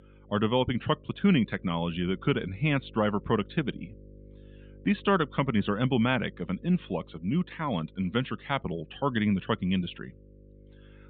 are developing truck platooning technology that could enhance driver productivity. These startup companies are emblematic of an influx of new talent and venture capital targeting the trucking industry.